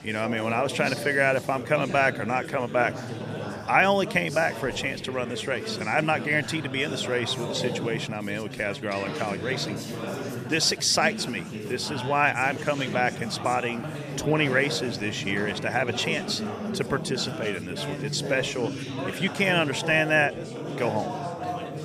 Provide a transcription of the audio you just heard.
You know, I mean when I was trying to figure out if I'm coming back or not coming back, I only came back for a chance to run this race. And I'm not guaranteed to be in this race with the situation I'm in with Casgar and college racing. This excites me. This is why I'm coming back and spotting 20 races this year is to have a chance to participate in this one. It's special. If you can't understand that, go home.